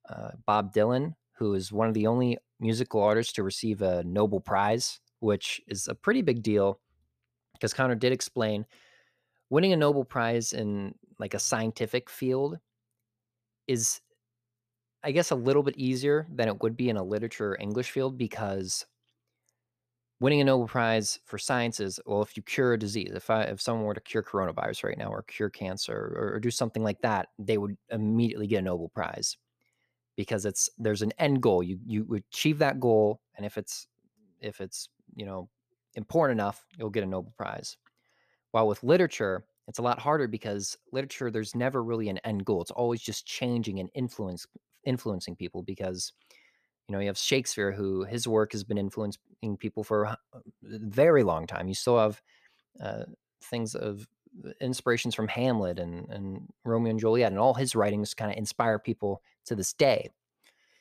uh, Bob Dylan, who is one of the only musical artists to receive a Nobel Prize, which is a pretty big deal. Because Connor did explain winning a nobel prize in like a scientific field is i guess a little bit easier than it would be in a literature or english field because winning a nobel prize for science is well if you cure a disease if, I, if someone were to cure coronavirus right now or cure cancer or, or do something like that they would immediately get a nobel prize because it's there's an end goal you you achieve that goal and if it's if it's you know important enough you'll get a nobel prize while with literature it's a lot harder because literature there's never really an end goal it's always just changing and influence influencing people because you know you have shakespeare who his work has been influencing people for a very long time you still have uh, things of inspirations from hamlet and and romeo and juliet and all his writings kind of inspire people to this day